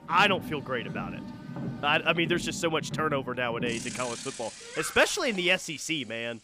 I don't feel great about it. I, I mean, there's just so much turnover nowadays in college football, especially in the SEC. Man,